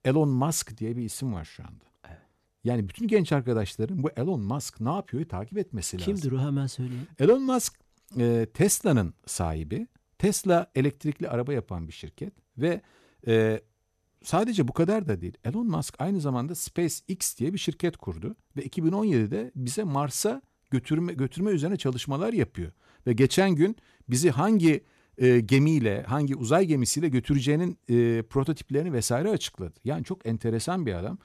Elon Musk diye bir isim var şu anda. Evet. Yani bütün genç arkadaşların bu Elon Musk ne yapıyor takip etmesi lazım. Kimdir o hemen söyleyeyim. Elon Musk e, Tesla'nın sahibi. Tesla elektrikli araba yapan bir şirket ve e, sadece bu kadar da değil Elon Musk aynı zamanda SpaceX diye bir şirket kurdu ve 2017'de bize Mars'a götürme götürme üzerine çalışmalar yapıyor. Ve geçen gün bizi hangi e, gemiyle hangi uzay gemisiyle götüreceğinin e, prototiplerini vesaire açıkladı. Yani çok enteresan bir adam